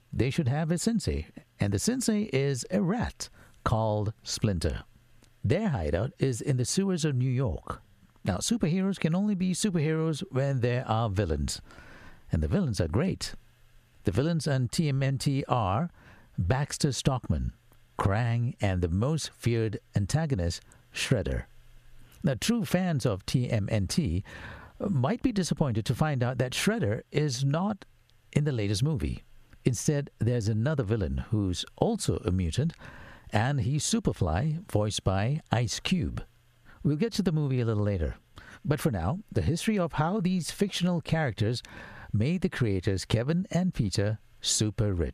they should have a sensei, and the sensei is a rat called Splinter. Their hideout is in the sewers of New York. Now, superheroes can only be superheroes when there are villains. And the villains are great. The villains on TMNT are Baxter Stockman, Krang, and the most feared antagonist, Shredder. Now, true fans of TMNT might be disappointed to find out that Shredder is not in the latest movie. Instead, there's another villain who's also a mutant, and he's Superfly, voiced by Ice Cube. We'll get to the movie a little later. But for now, the history of how these fictional characters made the creators Kevin and Peter super